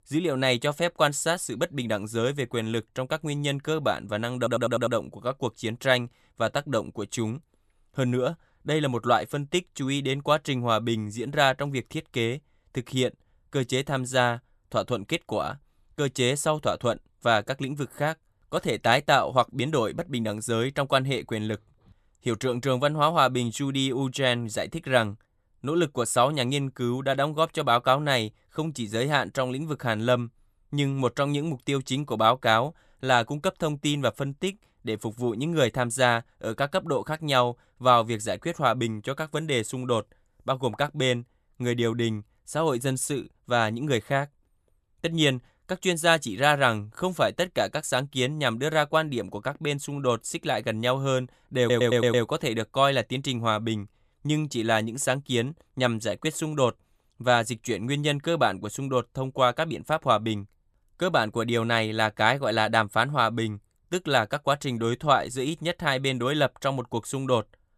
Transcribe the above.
Dữ liệu này cho phép quan sát sự bất bình đẳng giới về quyền lực trong các nguyên nhân cơ bản và năng động của các cuộc chiến tranh và tác động của chúng. Hơn nữa, đây là một loại phân tích chú ý đến quá trình hòa bình diễn ra trong việc thiết kế, thực hiện, cơ chế tham gia, thỏa thuận kết quả, cơ chế sau thỏa thuận và các lĩnh vực khác có thể tái tạo hoặc biến đổi bất bình đẳng giới trong quan hệ quyền lực. Hiệu trưởng Trường Văn hóa Hòa bình Judy Ugen giải thích rằng, nỗ lực của 6 nhà nghiên cứu đã đóng góp cho báo cáo này không chỉ giới hạn trong lĩnh vực hàn lâm nhưng một trong những mục tiêu chính của báo cáo là cung cấp thông tin và phân tích để phục vụ những người tham gia ở các cấp độ khác nhau vào việc giải quyết hòa bình cho các vấn đề xung đột bao gồm các bên người điều đình xã hội dân sự và những người khác tất nhiên các chuyên gia chỉ ra rằng không phải tất cả các sáng kiến nhằm đưa ra quan điểm của các bên xung đột xích lại gần nhau hơn đều có thể được coi là tiến trình hòa bình nhưng chỉ là những sáng kiến nhằm giải quyết xung đột và dịch chuyển nguyên nhân cơ bản của xung đột thông qua các biện pháp hòa bình Cơ bản của điều này là cái gọi là đàm phán hòa bình, tức là các quá trình đối thoại giữa ít nhất hai bên đối lập trong một cuộc xung đột.